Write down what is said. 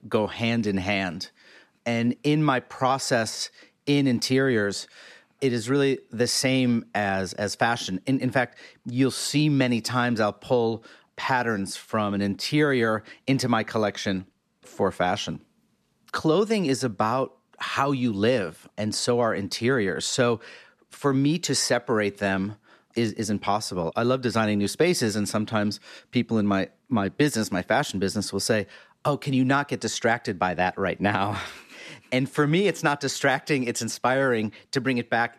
go hand in hand. And in my process in interiors, it is really the same as, as fashion. In, in fact, you'll see many times I'll pull patterns from an interior into my collection for fashion. Clothing is about how you live, and so are interiors. So for me to separate them is, is impossible. I love designing new spaces, and sometimes people in my my business, my fashion business, will say, Oh, can you not get distracted by that right now? and for me it's not distracting it's inspiring to bring it back